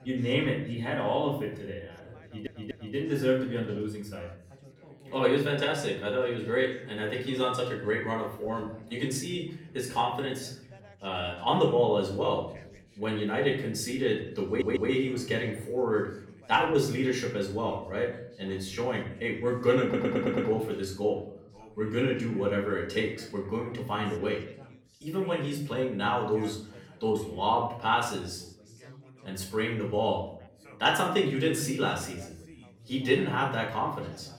you name it, he had all of it today. Uh, he didn't deserve to be on the losing side. Oh, he was fantastic. I thought he was great, and I think he's on such a great run of form. You can see his confidence uh, on the ball as well. When United conceded, the way he was getting forward, that was leadership as well, right? And it's showing, hey, we're gonna go for this goal. We're gonna do whatever it takes. We're going to find a way. Even when he's playing now, those those lobbed passes and spraying the ball that's something you didn't see last season he didn't have that confidence